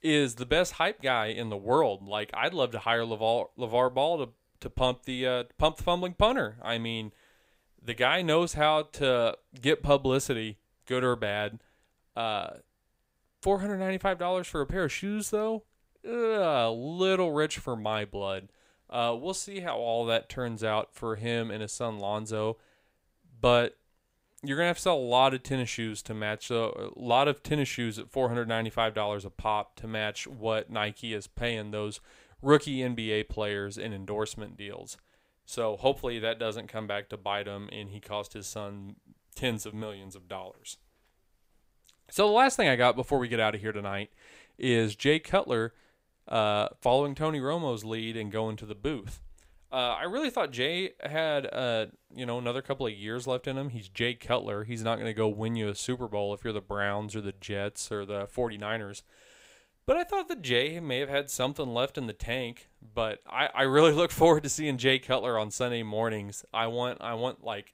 is the best hype guy in the world. Like, I'd love to hire Leval, LeVar Ball to to pump the, uh, pump the fumbling punter. I mean, the guy knows how to get publicity, good or bad. Uh, $495 for a pair of shoes, though, Ugh, a little rich for my blood. Uh, we'll see how all that turns out for him and his son, Lonzo. But you're going to have to sell a lot of tennis shoes to match so a lot of tennis shoes at $495 a pop to match what Nike is paying those rookie NBA players in endorsement deals. So hopefully that doesn't come back to bite him and he cost his son tens of millions of dollars. So the last thing I got before we get out of here tonight is Jay Cutler uh, following Tony Romo's lead and going to the booth. Uh, I really thought Jay had uh, you know, another couple of years left in him. He's Jay Cutler. He's not gonna go win you a Super Bowl if you're the Browns or the Jets or the 49ers. But I thought that Jay may have had something left in the tank. But I, I really look forward to seeing Jay Cutler on Sunday mornings. I want I want like